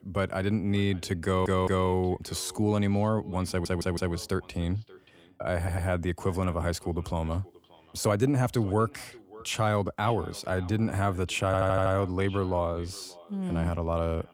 but I didn't need to go to school anymore once I was thirteen. I had the equivalent of a high school diploma, so I didn't have to work child hours. I didn't have the child labor laws, mm. and I had a lot of,